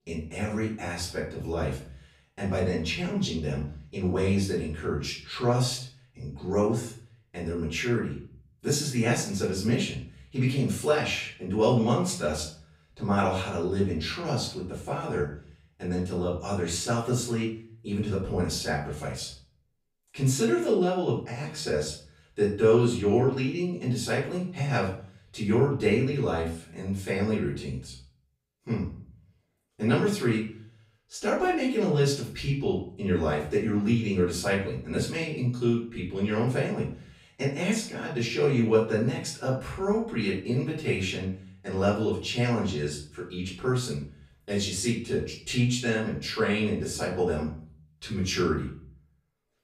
in every aspect of life and by then challenging them in ways that encourage trust and growth. And their maturity. This is the essence of his mission. He became flesh and dwelled amongst us to model how to live in trust with the Father and then to love others selflessly, even to the point of sacrifice. Consider the level of access that those you're leading and discipling have to your daily life and family routines. Hmm. And number three, start by making a list of people in your life that you're leading or discipling. And this may include people in your own family. And ask God to show you what the next appropriate invitation and level of challenge is for each person as you seek to teach them and train and disciple them to maturity.